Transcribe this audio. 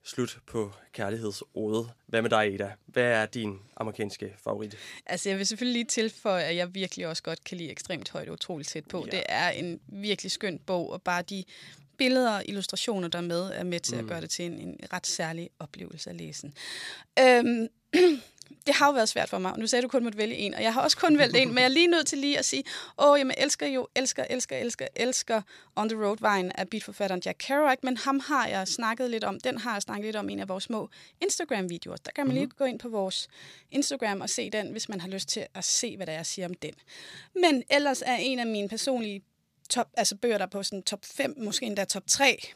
Slut på kærlighedsrådet. Hvad med dig, Eda? Hvad er din amerikanske favorit? Altså, jeg vil selvfølgelig lige tilføje, at jeg virkelig også godt kan lide Ekstremt højt og utroligt tæt på. Ja. Det er en virkelig skøn bog, og bare de billeder og illustrationer, der med, er med til mm. at gøre det til en, en ret særlig oplevelse at læse. Um, det har jo været svært for mig. Nu sagde jeg, du kun, at du måtte vælge en, og jeg har også kun valgt en, men jeg er lige nødt til lige at sige, åh, jamen, jeg elsker jo, elsker, elsker, elsker, elsker On the Road vejen af beatforfatteren Jack Kerouac, men ham har jeg snakket lidt om, den har jeg snakket lidt om i en af vores små Instagram-videoer. Der kan man mm-hmm. lige gå ind på vores Instagram og se den, hvis man har lyst til at se, hvad jeg siger om den. Men ellers er en af mine personlige Top, altså bøger, der er på sådan top 5, måske endda top 3